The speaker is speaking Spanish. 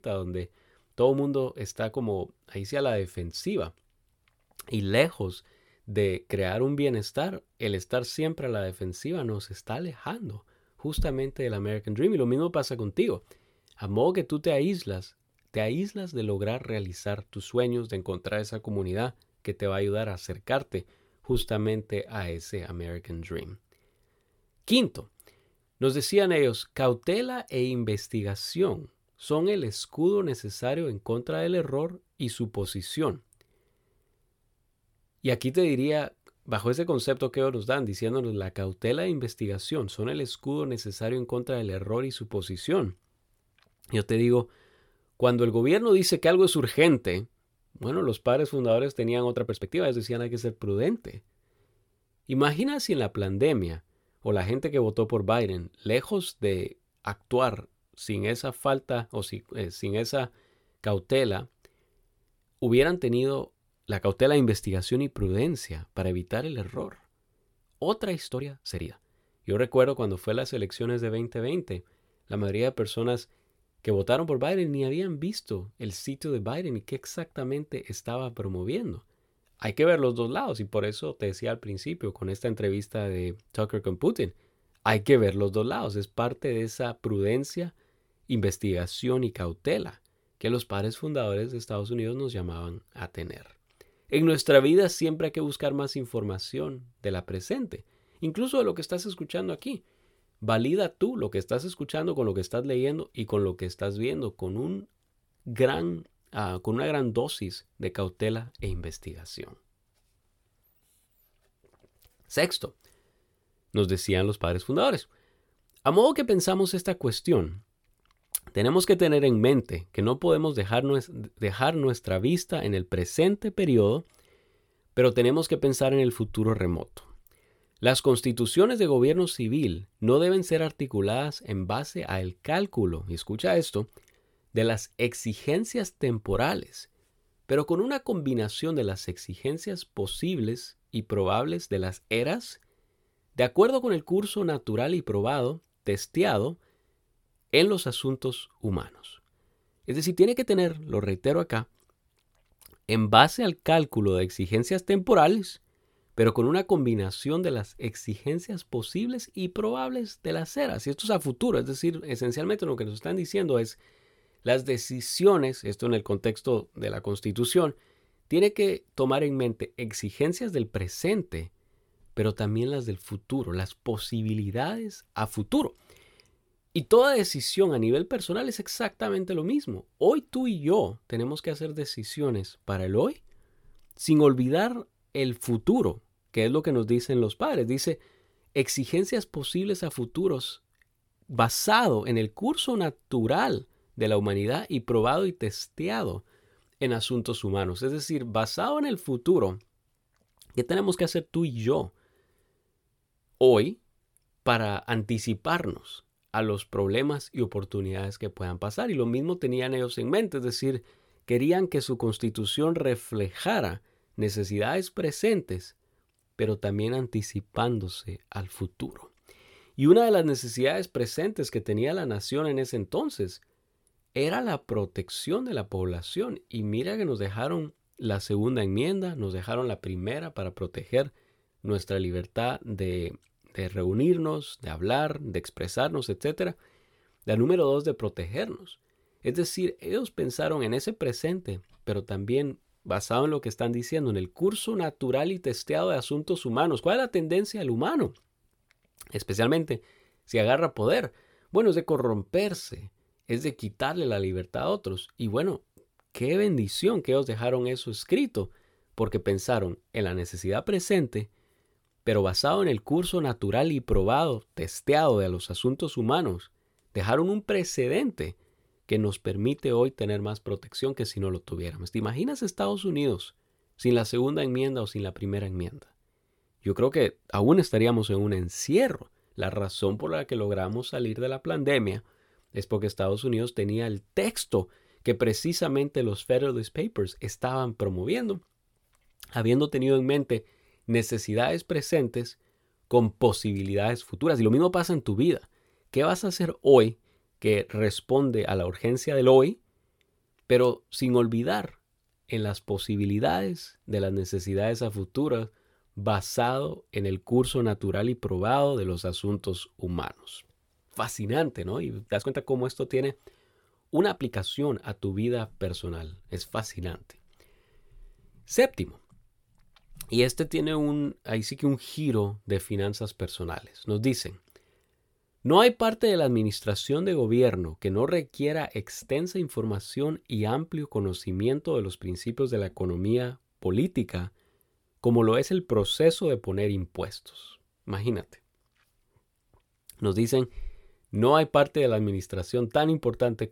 donde todo el mundo está como, ahí sí, a la defensiva. Y lejos de crear un bienestar, el estar siempre a la defensiva nos está alejando. Justamente el American Dream. Y lo mismo pasa contigo. A modo que tú te aíslas, te aíslas de lograr realizar tus sueños, de encontrar esa comunidad que te va a ayudar a acercarte justamente a ese American Dream. Quinto, nos decían ellos: cautela e investigación son el escudo necesario en contra del error y su posición. Y aquí te diría. Bajo ese concepto que nos dan, diciéndonos la cautela e investigación son el escudo necesario en contra del error y su posición. Yo te digo, cuando el gobierno dice que algo es urgente, bueno, los padres fundadores tenían otra perspectiva. Ellos decían hay que ser prudente. Imagina si en la pandemia o la gente que votó por Biden, lejos de actuar sin esa falta o si, eh, sin esa cautela, hubieran tenido la cautela, investigación y prudencia para evitar el error. Otra historia sería. Yo recuerdo cuando fue las elecciones de 2020, la mayoría de personas que votaron por Biden ni habían visto el sitio de Biden y qué exactamente estaba promoviendo. Hay que ver los dos lados y por eso te decía al principio con esta entrevista de Tucker con Putin, hay que ver los dos lados, es parte de esa prudencia, investigación y cautela que los padres fundadores de Estados Unidos nos llamaban a tener. En nuestra vida siempre hay que buscar más información de la presente, incluso de lo que estás escuchando aquí. Valida tú lo que estás escuchando con lo que estás leyendo y con lo que estás viendo, con, un gran, uh, con una gran dosis de cautela e investigación. Sexto, nos decían los padres fundadores, a modo que pensamos esta cuestión, tenemos que tener en mente que no podemos dejar nuestra vista en el presente periodo, pero tenemos que pensar en el futuro remoto. Las constituciones de gobierno civil no deben ser articuladas en base al cálculo, y escucha esto, de las exigencias temporales, pero con una combinación de las exigencias posibles y probables de las eras, de acuerdo con el curso natural y probado, testeado, en los asuntos humanos. Es decir, tiene que tener, lo reitero acá, en base al cálculo de exigencias temporales, pero con una combinación de las exigencias posibles y probables de las eras, y esto es a futuro, es decir, esencialmente lo que nos están diciendo es las decisiones, esto en el contexto de la Constitución, tiene que tomar en mente exigencias del presente, pero también las del futuro, las posibilidades a futuro. Y toda decisión a nivel personal es exactamente lo mismo. Hoy tú y yo tenemos que hacer decisiones para el hoy sin olvidar el futuro, que es lo que nos dicen los padres. Dice exigencias posibles a futuros basado en el curso natural de la humanidad y probado y testeado en asuntos humanos. Es decir, basado en el futuro, ¿qué tenemos que hacer tú y yo hoy para anticiparnos? A los problemas y oportunidades que puedan pasar y lo mismo tenían ellos en mente es decir querían que su constitución reflejara necesidades presentes pero también anticipándose al futuro y una de las necesidades presentes que tenía la nación en ese entonces era la protección de la población y mira que nos dejaron la segunda enmienda nos dejaron la primera para proteger nuestra libertad de de reunirnos, de hablar, de expresarnos, etcétera. La número dos, de protegernos. Es decir, ellos pensaron en ese presente, pero también basado en lo que están diciendo, en el curso natural y testeado de asuntos humanos. ¿Cuál es la tendencia al humano? Especialmente si agarra poder. Bueno, es de corromperse, es de quitarle la libertad a otros. Y bueno, qué bendición que ellos dejaron eso escrito, porque pensaron en la necesidad presente pero basado en el curso natural y probado, testeado de los asuntos humanos, dejaron un precedente que nos permite hoy tener más protección que si no lo tuviéramos. ¿Te imaginas Estados Unidos sin la segunda enmienda o sin la primera enmienda? Yo creo que aún estaríamos en un encierro. La razón por la que logramos salir de la pandemia es porque Estados Unidos tenía el texto que precisamente los Federalist Papers estaban promoviendo, habiendo tenido en mente necesidades presentes con posibilidades futuras y lo mismo pasa en tu vida. ¿Qué vas a hacer hoy que responde a la urgencia del hoy, pero sin olvidar en las posibilidades de las necesidades a futuras basado en el curso natural y probado de los asuntos humanos? Fascinante, ¿no? Y te das cuenta cómo esto tiene una aplicación a tu vida personal, es fascinante. Séptimo y este tiene un, ahí sí que un giro de finanzas personales. Nos dicen, no hay parte de la administración de gobierno que no requiera extensa información y amplio conocimiento de los principios de la economía política como lo es el proceso de poner impuestos. Imagínate. Nos dicen, no hay parte de la administración tan importante